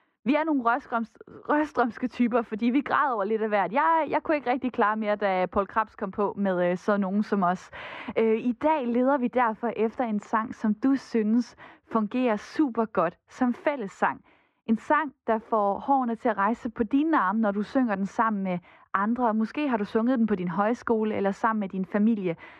vi er nogle røstrøms, røstrømske typer, fordi vi græder over lidt af hvert. Jeg, jeg kunne ikke rigtig klare mere, da Poul Krabs kom på med øh, så nogen som os. Øh, I dag leder vi derfor efter en sang, som du synes fungerer super godt som fællesang. En sang, der får hårene til at rejse på dine arme, når du synger den sammen med andre. Måske har du sunget den på din højskole eller sammen med din familie.